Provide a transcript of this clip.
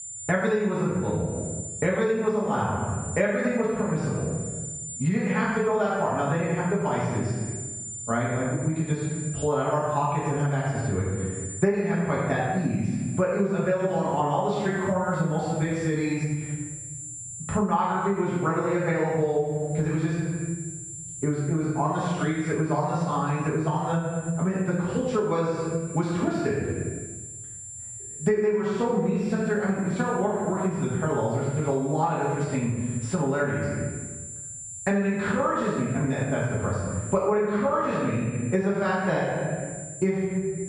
Everything was available, everything was allowed, everything was permissible. You didn't have to go that far. Now, they didn't have devices, right? Like we could just pull it out of our pockets and have access to it. They didn't have quite that ease, but it was available on, on all the street corners in most of the big cities. Pornography was readily available, because it was just it was it was on the streets, it was on the signs, it was on the I mean the culture was was twisted. They they were so me centered. I mean, you start work, working to the parallels, there's there's a lot of interesting similarities. And it encourages me, I mean that that's depressing, but what encourages me is the fact that if